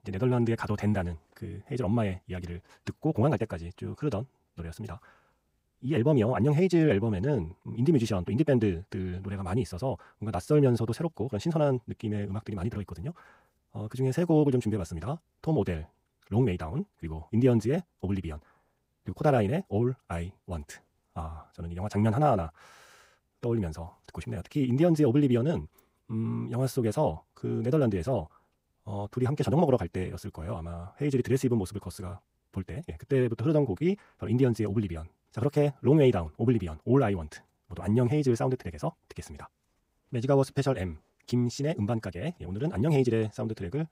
이제 네덜란드에 가도 된다는. 그 헤이즐 엄마의 이야기를 듣고 공항 갈 때까지 쭉 흐르던 노래였습니다. 이 앨범이요, 안녕 헤이즐 앨범에는 인디 뮤지션 또 인디 밴드들 그 노래가 많이 있어서 뭔가 낯설면서도 새롭고 그런 신선한 느낌의 음악들이 많이 들어 있거든요. 어, 그중에 세 곡을 좀 준비해봤습니다. 톰 오델, 롱웨이 다운 그리고 인디언즈의 오블리비언. 코다라인의 All I Want 아, 저는 이 영화 장면 하나하나 떠올리면서 듣고 싶네요 특히 인디언즈의 오블리비언은 음, 영화 속에서 그 네덜란드에서 어, 둘이 함께 저녁 먹으러 갈 때였을 거예요 아마 헤이즐이 드레스 입은 모습을 커스가볼때 예, 그때부터 흐르던 곡이 바로 인디언즈의 오블리비언 자 그렇게 Long Way Down, Oblivion, All I Want 모두 안녕 헤이즐 사운드 트랙에서 듣겠습니다. 매지가워 스페셜 M 김신의 음반 가게 예, 오늘은 안녕 헤이즐의 사운드 트랙을